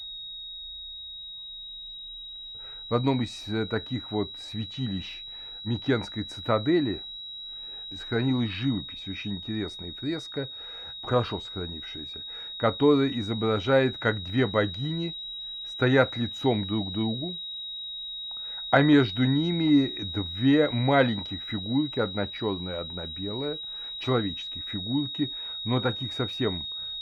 В одном из таких вот святилищ Микенской цитадели сохранилась живопись очень интересная фреска хорошо сохранившаяся, которая изображает как две богини стоят лицом друг к другу, а между ними две маленьких фигурки, одна черная, одна белая человеческих фигурки, но таких совсем